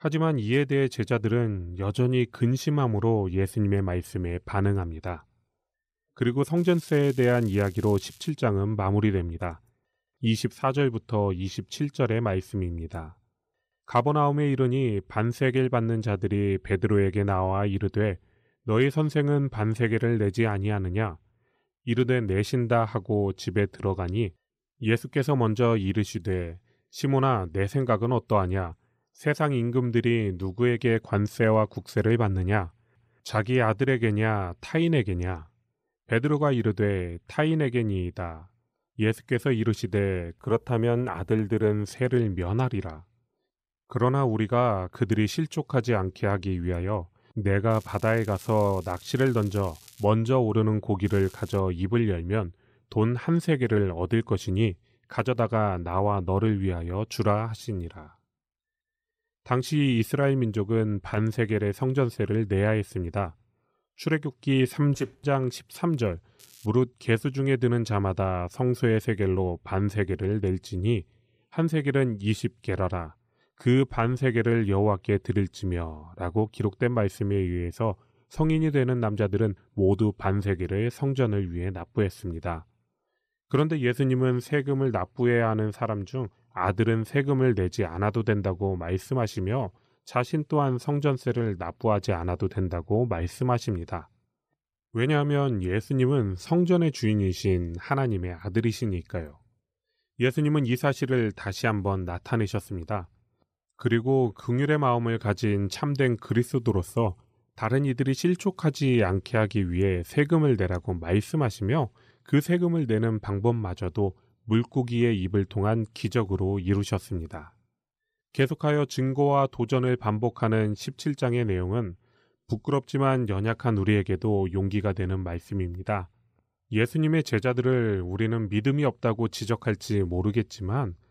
이에 대해 제자들은 여전히 근심함으로 예수님의 말씀에 반응합니다. 그리고 성전세에 대한 이야기로 17장은 마무리됩니다. 24절부터 27절의 말씀입니다. 가버나움에 이르니 반세겔 받는 자들이 베드로에게 나와 이르되 너희 선생은 반세계를 내지 아니하느냐? 이르되 내신다 하고 집에 들어가니 예수께서 먼저 이르시되 시모나 내 생각은 어떠하냐? 세상 임금들이 누구에게 관세와 국세를 받느냐? 자기 아들에게냐 타인에게냐? 베드로가 이르되 타인에게니이다. 예수께서 이르시되 그렇다면 아들들은 세를 면하리라. 그러나 우리가 그들이 실족하지 않게 하기 위하여 내가 바다에 가서 낚시를 던져 먼저 오르는 고기를 가져 입을 열면 돈한세 개를 얻을 것이니 가져다가 나와 너를 위하여 주라 하시니라. 당시 이스라엘 민족은 반세 개의 성전세를 내야 했습니다. 출애굽기 30장 13절 무릇 개수 중에 드는 자마다 성수의 세겔로 반세 개를 낼지니 한세겔은 20개라라. 그 반세계를 여호와께 드릴지며라고 기록된 말씀에 의해서 성인이 되는 남자들은 모두 반세계를 성전을 위해 납부했습니다. 그런데 예수님은 세금을 납부해야 하는 사람 중 아들은 세금을 내지 않아도 된다고 말씀하시며 자신 또한 성전세를 납부하지 않아도 된다고 말씀하십니다. 왜냐하면 예수님은 성전의 주인이신 하나님의 아들이시니까요. 예수님은 이 사실을 다시 한번 나타내셨습니다. 그리고 극률의 마음을 가진 참된 그리스도로서 다른 이들이 실촉하지 않게 하기 위해 세금을 내라고 말씀하시며 그 세금을 내는 방법마저도 물고기의 입을 통한 기적으로 이루셨습니다. 계속하여 증거와 도전을 반복하는 17장의 내용은 부끄럽지만 연약한 우리에게도 용기가 되는 말씀입니다. 예수님의 제자들을 우리는 믿음이 없다고 지적할지 모르겠지만